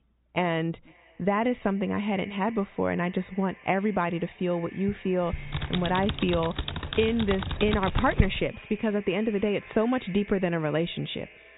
and that is something i hadn't had before and i just want everybody to feel what you feel and what i feel in this in our partnerships because at the end of the day it's so much deeper than a relationship